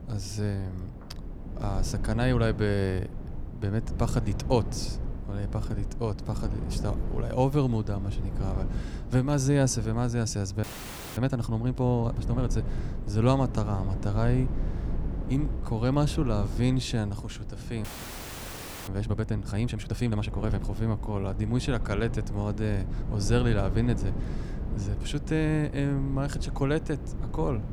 אז äh, הסכנה היא אולי ב- באמת פחד לטעות. אולי פחד לטעות, פחד שאתה אולי אובר מודע, מה שנקרא, ו... ומה זה יעשה, ומה זה יעשה. אז באמת, אנחנו אומרים פה, מה שאת אומרת, זה, זה לא המטרה, המטרה היא, אם קורה משהו, להבין שאנחנו שותפים, ויש בבטן חיים שהם שותפים למה שקורה, והם חווים הכול. הדימוי של הקלטת מאוד עוזר לי להבין את זה. זה פשוט אה, אה, מערכת שקולטת הכול,